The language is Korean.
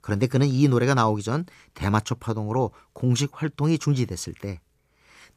그런데 그는 이 노래가 나오기 전 대마초 파동으로 공식 활동이 중지됐을 때